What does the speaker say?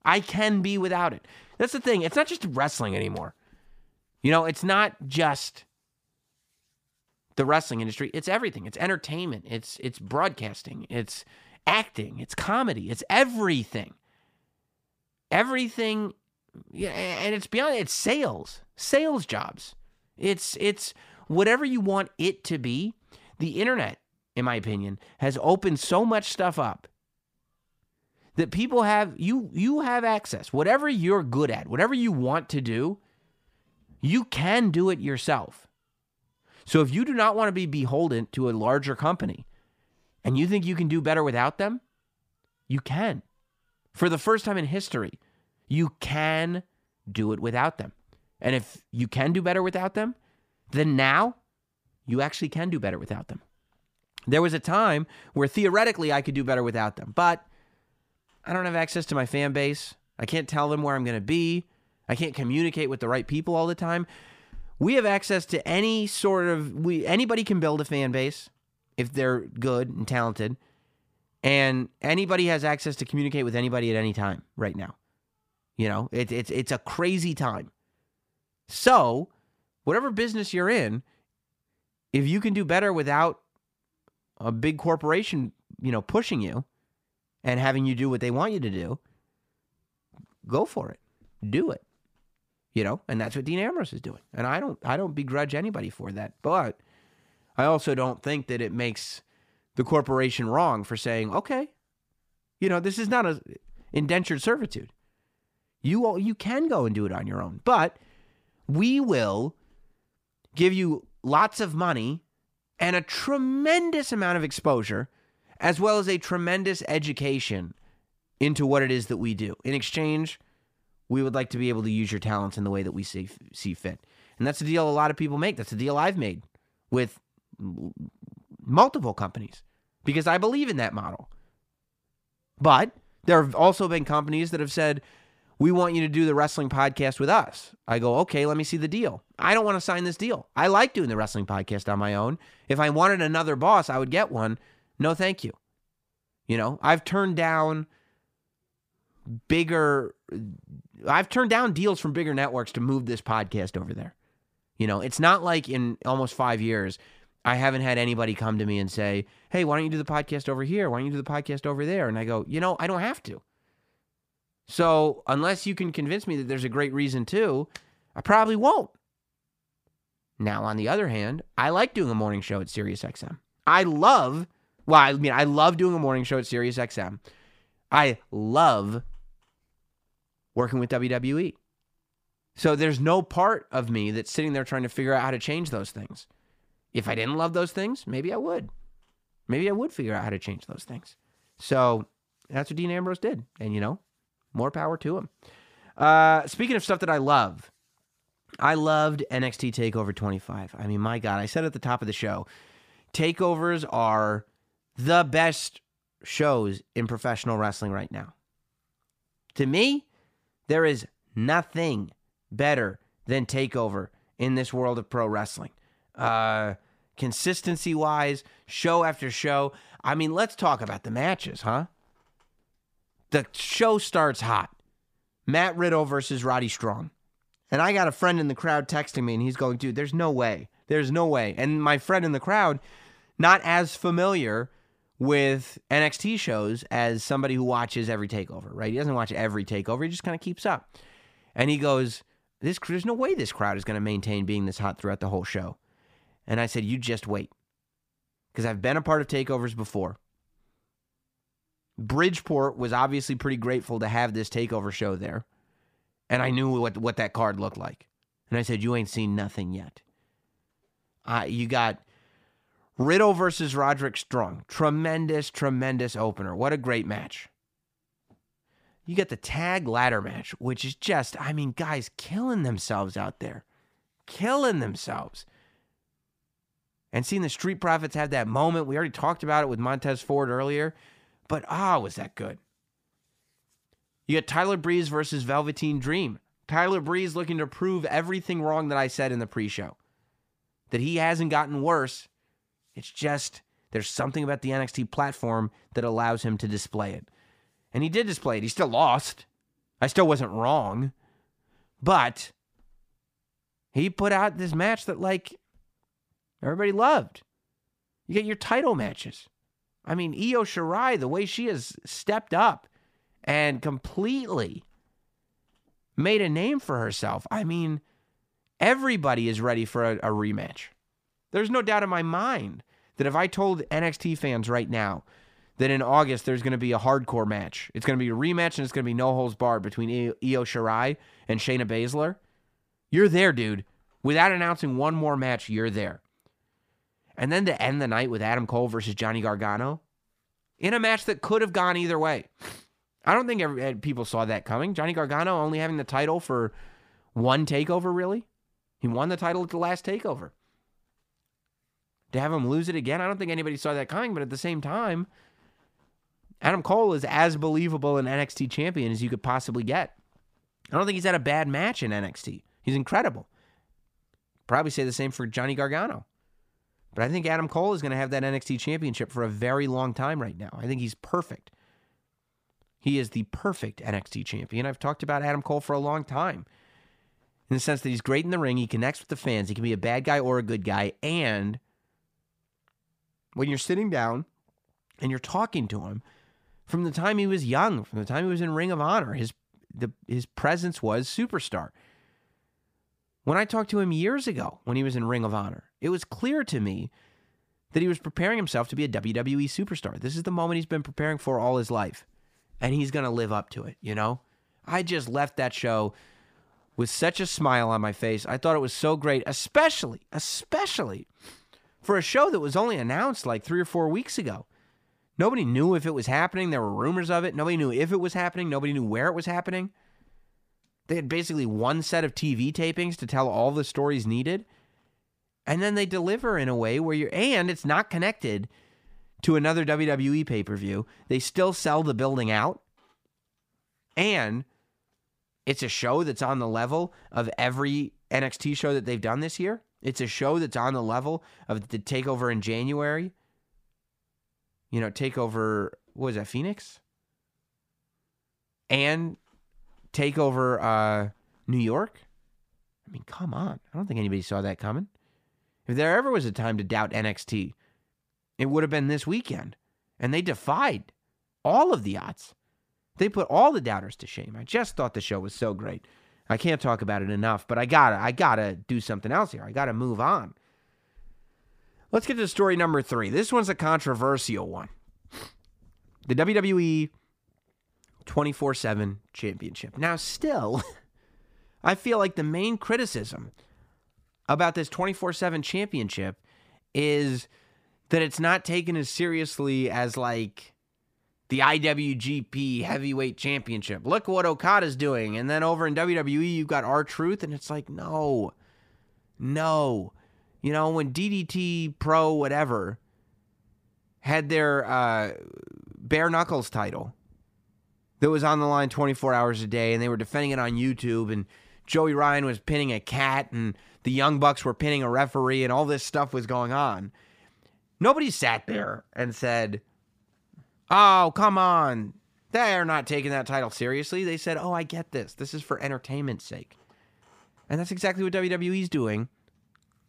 i can be without it that's the thing it's not just wrestling anymore you know, it's not just the wrestling industry, it's everything. It's entertainment, it's it's broadcasting, it's acting, it's comedy, it's everything. Everything and it's beyond it's sales, sales jobs. It's it's whatever you want it to be. The internet, in my opinion, has opened so much stuff up that people have you you have access whatever you're good at, whatever you want to do. You can do it yourself. So, if you do not want to be beholden to a larger company and you think you can do better without them, you can. For the first time in history, you can do it without them. And if you can do better without them, then now you actually can do better without them. There was a time where theoretically I could do better without them, but I don't have access to my fan base, I can't tell them where I'm going to be. I can't communicate with the right people all the time. We have access to any sort of. We, anybody can build a fan base if they're good and talented, and anybody has access to communicate with anybody at any time right now. You know, it, it's it's a crazy time. So, whatever business you're in, if you can do better without a big corporation, you know, pushing you and having you do what they want you to do, go for it. Do it you know and that's what Dean Ambrose is doing and i don't i don't begrudge anybody for that but i also don't think that it makes the corporation wrong for saying okay you know this is not a indentured servitude you all you can go and do it on your own but we will give you lots of money and a tremendous amount of exposure as well as a tremendous education into what it is that we do in exchange we would like to be able to use your talents in the way that we see, see fit. And that's a deal a lot of people make. That's a deal I've made with multiple companies because I believe in that model. But there have also been companies that have said, We want you to do the wrestling podcast with us. I go, Okay, let me see the deal. I don't want to sign this deal. I like doing the wrestling podcast on my own. If I wanted another boss, I would get one. No, thank you. You know, I've turned down bigger. I've turned down deals from bigger networks to move this podcast over there. You know, it's not like in almost 5 years I haven't had anybody come to me and say, "Hey, why don't you do the podcast over here? Why don't you do the podcast over there?" And I go, "You know, I don't have to." So, unless you can convince me that there's a great reason to, I probably won't. Now, on the other hand, I like doing a morning show at SiriusXM. I love, well, I mean, I love doing a morning show at SiriusXM. I love Working with WWE. So there's no part of me that's sitting there trying to figure out how to change those things. If I didn't love those things, maybe I would. Maybe I would figure out how to change those things. So that's what Dean Ambrose did. And, you know, more power to him. Uh, speaking of stuff that I love, I loved NXT TakeOver 25. I mean, my God, I said at the top of the show, takeovers are the best shows in professional wrestling right now. To me, there is nothing better than takeover in this world of pro wrestling. Uh, consistency wise, show after show. I mean, let's talk about the matches, huh? The show starts hot. Matt Riddle versus Roddy Strong. And I got a friend in the crowd texting me, and he's going, dude, there's no way. There's no way. And my friend in the crowd, not as familiar. With NXT shows, as somebody who watches every takeover, right? He doesn't watch every takeover; he just kind of keeps up. And he goes, "This there's no way this crowd is going to maintain being this hot throughout the whole show." And I said, "You just wait, because I've been a part of takeovers before." Bridgeport was obviously pretty grateful to have this takeover show there, and I knew what what that card looked like. And I said, "You ain't seen nothing yet. Uh, you got." Riddle versus Roderick Strong. Tremendous, tremendous opener. What a great match. You got the tag ladder match, which is just, I mean, guys killing themselves out there. Killing themselves. And seeing the Street Profits have that moment. We already talked about it with Montez Ford earlier, but ah, was that good. You got Tyler Breeze versus Velveteen Dream. Tyler Breeze looking to prove everything wrong that I said in the pre show, that he hasn't gotten worse. It's just there's something about the NXT platform that allows him to display it. And he did display it. He still lost. I still wasn't wrong. But he put out this match that like everybody loved. You get your title matches. I mean, Io Shirai, the way she has stepped up and completely made a name for herself. I mean, everybody is ready for a, a rematch. There's no doubt in my mind that if I told NXT fans right now that in August there's going to be a hardcore match, it's going to be a rematch, and it's going to be no holds barred between Io Shirai and Shayna Baszler, you're there, dude. Without announcing one more match, you're there. And then to end the night with Adam Cole versus Johnny Gargano, in a match that could have gone either way, I don't think people saw that coming. Johnny Gargano only having the title for one takeover, really. He won the title at the last takeover. To have him lose it again, I don't think anybody saw that coming, but at the same time, Adam Cole is as believable an NXT champion as you could possibly get. I don't think he's had a bad match in NXT. He's incredible. Probably say the same for Johnny Gargano, but I think Adam Cole is going to have that NXT championship for a very long time right now. I think he's perfect. He is the perfect NXT champion. I've talked about Adam Cole for a long time in the sense that he's great in the ring, he connects with the fans, he can be a bad guy or a good guy, and when you're sitting down and you're talking to him, from the time he was young, from the time he was in Ring of Honor, his the, his presence was superstar. When I talked to him years ago, when he was in Ring of Honor, it was clear to me that he was preparing himself to be a WWE superstar. This is the moment he's been preparing for all his life, and he's gonna live up to it. You know, I just left that show with such a smile on my face. I thought it was so great, especially, especially. For a show that was only announced like three or four weeks ago. Nobody knew if it was happening. There were rumors of it. Nobody knew if it was happening. Nobody knew where it was happening. They had basically one set of TV tapings to tell all the stories needed. And then they deliver in a way where you're, and it's not connected to another WWE pay per view. They still sell the building out. And it's a show that's on the level of every NXT show that they've done this year. It's a show that's on the level of the takeover in January. You know, takeover, what was that, Phoenix? And takeover uh, New York? I mean, come on. I don't think anybody saw that coming. If there ever was a time to doubt NXT, it would have been this weekend. And they defied all of the odds, they put all the doubters to shame. I just thought the show was so great. I can't talk about it enough, but I got to I got to do something else here. I got to move on. Let's get to story number 3. This one's a controversial one. The WWE 24/7 Championship. Now still, I feel like the main criticism about this 24/7 Championship is that it's not taken as seriously as like the IWGP Heavyweight Championship. Look what Okada's doing. And then over in WWE, you've got R Truth, and it's like, no, no. You know, when DDT Pro, whatever, had their uh, Bare Knuckles title that was on the line 24 hours a day, and they were defending it on YouTube, and Joey Ryan was pinning a cat, and the Young Bucks were pinning a referee, and all this stuff was going on. Nobody sat there and said, Oh, come on. They're not taking that title seriously. They said, oh, I get this. This is for entertainment's sake. And that's exactly what WWE is doing